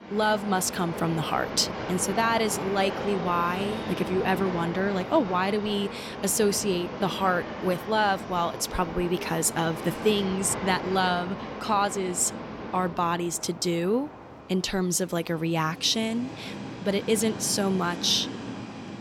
love must come from the heart. And so that is likely why. Like, if you ever wonder, like, oh, why do we associate the heart with love? Well, it's probably because of the things that love causes our bodies to do in terms of like a reaction. But it isn't so much